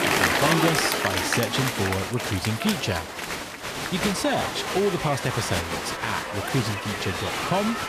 You can find us by searching for Recruiting Future. You can search all the past episodes at recruitingfuture.com.